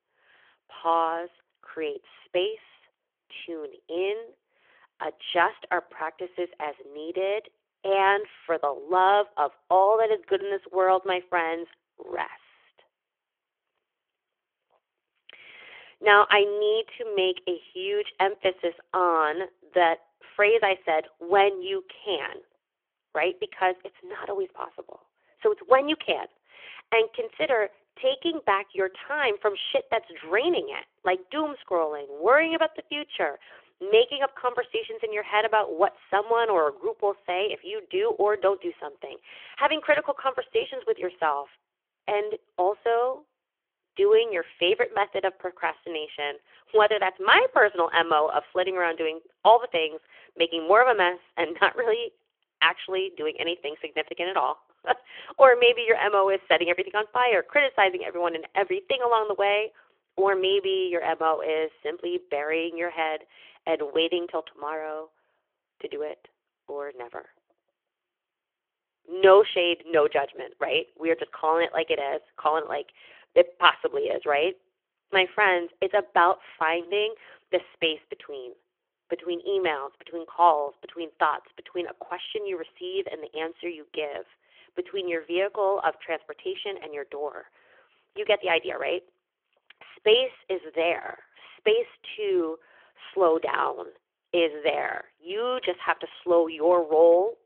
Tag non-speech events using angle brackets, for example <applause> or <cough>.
pause, create space, tune in, adjust our practices as needed, and for the love of all that is good in this world, my friends, rest. Now, I need to make a huge emphasis on that phrase I said when you can. Right? Because it's not always possible. So it's when you can. And consider taking back your time from shit that's draining it, like doom scrolling, worrying about the future, making up conversations in your head about what someone or a group will say if you do or don't do something, having critical conversations with yourself, and also doing your favorite method of procrastination. Whether that's my personal MO of flitting around doing all the things, making more of a mess, and not really. Actually, doing anything significant at all. <laughs> or maybe your MO is setting everything on fire, criticizing everyone and everything along the way. Or maybe your MO is simply burying your head and waiting till tomorrow to do it or never. No shade, no judgment, right? We are just calling it like it is, calling it like it possibly is, right? My friends, it's about finding the space between between emails, between calls, between thoughts, between a question you receive and the answer you give, between your vehicle of transportation and your door. You get the idea, right? Space is there. Space to slow down is there. You just have to slow your roll